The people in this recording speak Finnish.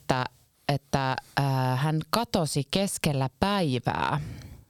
että äh, hän katosi keskellä päivää. Äh,